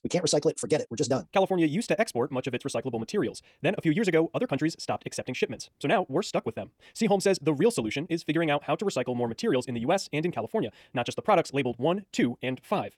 We can't recycle it. Forget it. We're just done. California used to export much of its recyclable materials. Then, a few years ago, other countries stopped accepting shipments. So now we're stuck with them. Seaholm says the real solution is figuring out how to recycle more materials in the U.S. and in California, not just the products labeled 1, 2, and 5.